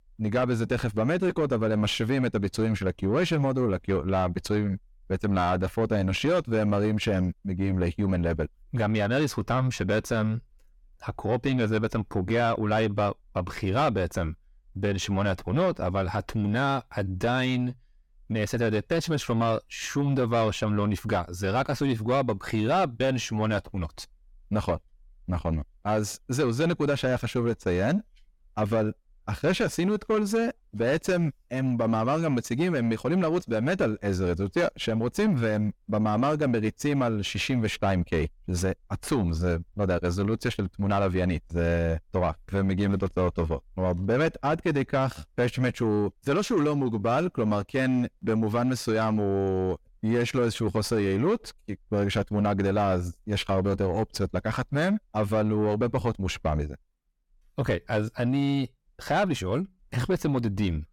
ניגע בזה תכף במטריקות, אבל הם משווים את הביצועים של ה-QRation מודול, לביצועים, בעצם להעדפות האנושיות, והם מראים שהם מגיעים ל-Human Level. גם ייאמר לזכותם שבעצם, הקרופינג הזה בעצם פוגע אולי בבחירה בעצם. בין שמונה התמונות, אבל התמונה עדיין מייסד על ידי פצ'בנס, כלומר שום דבר שם לא נפגע, זה רק עשוי לפגוע בבחירה בין שמונה התמונות. נכון, נכון. אז זהו, זו זה נקודה שהיה חשוב לציין, אבל... אחרי שעשינו את כל זה, בעצם הם במאמר גם מציגים, הם יכולים לרוץ באמת על איזה רזולוציה שהם רוצים, והם במאמר גם מריצים על 62K. זה עצום, זה, לא יודע, רזולוציה של תמונה לוויינית, זה תורה, והם מגיעים לתוצאות טובות. כלומר, באמת, עד כדי כך, פשט הוא... זה לא שהוא לא מוגבל, כלומר, כן, במובן מסוים הוא, יש לו איזשהו חוסר יעילות, כי ברגע שהתמונה גדלה, אז יש לך הרבה יותר אופציות לקחת מהם, אבל הוא הרבה פחות מושפע מזה. אוקיי, okay, אז אני... חייב לשאול, איך בעצם מודדים